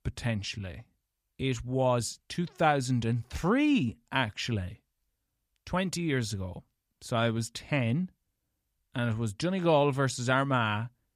potentially. It was 2003, actually. 20 years ago. So I was 10. And it was Johnny Gall versus Armagh